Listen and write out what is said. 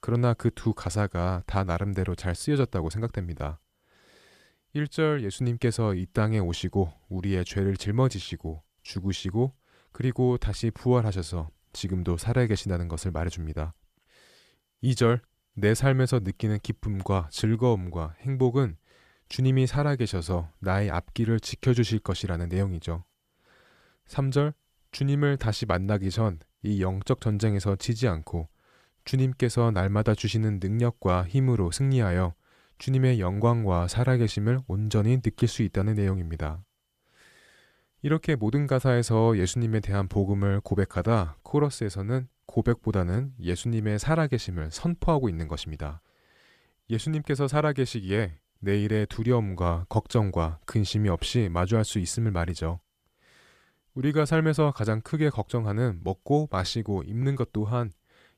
그러나 그두 가사가 다 나름대로 잘 쓰여졌다고 생각됩니다. 1절 예수님께서 이 땅에 오시고 우리의 죄를 짊어지시고 죽으시고 그리고 다시 부활하셔서 지금도 살아계신다는 것을 말해줍니다. 2절 내 삶에서 느끼는 기쁨과 즐거움과 행복은 주님이 살아계셔서 나의 앞길을 지켜주실 것이라는 내용이죠. 3절 주님을 다시 만나기 전이 영적 전쟁에서 지지 않고 주님께서 날마다 주시는 능력과 힘으로 승리하여 주님의 영광과 살아계심을 온전히 느낄 수 있다는 내용입니다. 이렇게 모든 가사에서 예수님에 대한 복음을 고백하다 코러스에서는 고백보다는 예수님의 살아계심을 선포하고 있는 것입니다. 예수님께서 살아계시기에 내일의 두려움과 걱정과 근심이 없이 마주할 수 있음을 말이죠. 우리가 삶에서 가장 크게 걱정하는 먹고 마시고 입는 것 또한